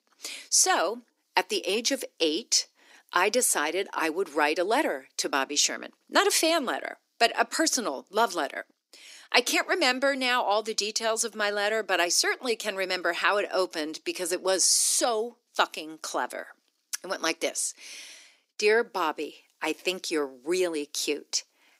So at the age of eight, I decided I would write a letter to Bobby Sherman, not a fan letter, but a personal love letter. I can't remember now all the details of my letter, but I certainly can remember how it opened because it was so fucking clever. It went like this Dear Bobby, I think you're really cute.